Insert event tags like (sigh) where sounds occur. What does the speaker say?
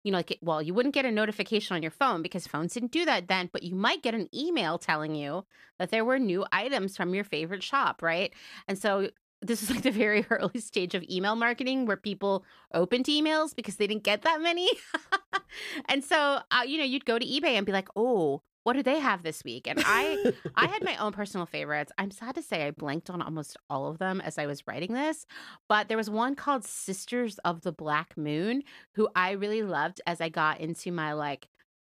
you know, like, it, well, you wouldn't get a notification on your phone because phones didn't do that then, but you might get an email telling you that there were new items from your favorite shop, right? And so this is like the very early stage of email marketing where people opened emails because they didn't get that many. (laughs) and so, uh, you know, you'd go to eBay and be like, oh, what do they have this week? And I, (laughs) I had my own personal favorites. I'm sad to say I blanked on almost all of them as I was writing this, but there was one called Sisters of the Black Moon, who I really loved. As I got into my like,